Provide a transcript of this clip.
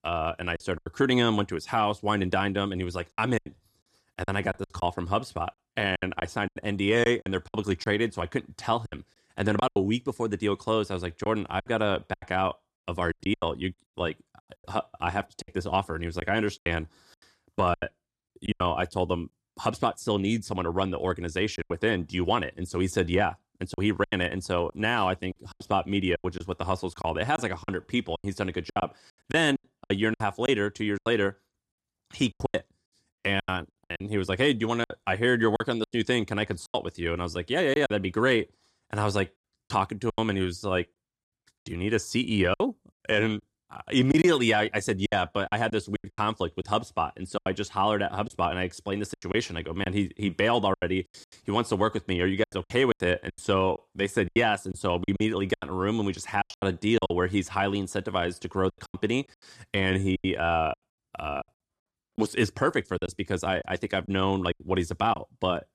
and i started recruiting him went to his house wined and dined him and he was like i'm in and then i got this call from hubspot and i signed an nda and they're publicly traded so i couldn't tell him and then about a week before the deal closed i was like jordan i've got to back out of our deal you like I, I have to take this offer and he was like i understand but you know i told him hubspot still needs someone to run the organization within do you want it and so he said yeah and so he ran it, and so now I think HubSpot Media, which is what the Hustle's called, it has like a hundred people, and he's done a good job. Then a year and a half later, two years later, he quit, and I and he was like, "Hey, do you want to?" I heard you're working on this new thing. Can I consult with you? And I was like, "Yeah, yeah, yeah, that'd be great." And I was like talking to him, and he was like, "Do you need a CEO?" and uh, immediately I, I said yeah but I had this weird conflict with HubSpot and so I just hollered at HubSpot and I explained the situation I go man he, he bailed already he wants to work with me are you guys okay with it and so they said yes and so we immediately got in a room and we just hashed out a deal where he's highly incentivized to grow the company and he uh, uh, was, is perfect for this because I I think I've known like what he's about but